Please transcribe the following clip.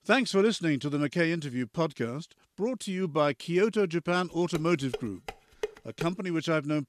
Thanks for listening to the McKay Interview Podcast, brought to you by Kyoto Japan Automotive Group, a company which I've known